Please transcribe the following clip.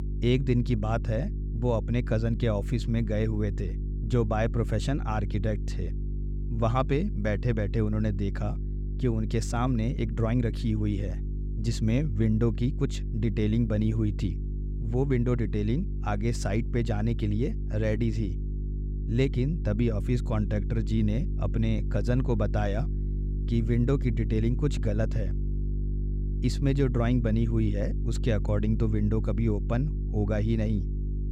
एक दिन की बात है वो अपने कज़न के ऑफिस में गए हुए थे जो बाय प्रोफेशन आर्किटेक्ट थे वहाँ पे बैठे बैठे उन्होंने देखा कि उनके सामने एक ड्राइंग रखी हुई है जिसमें विंडो की कुछ डिटेलिंग बनी हुई थी वो विंडो डिटेलिंग आगे साइट पे जाने के लिए रेडी थी लेकिन तभी ऑफिस कॉन्ट्रेक्टर जी ने अपने कज़न को बताया कि विंडो की डिटेलिंग कुछ गलत है इसमें जो ड्राइंग बनी हुई है उसके अकॉर्डिंग तो विंडो कभी ओपन होगा ही नहीं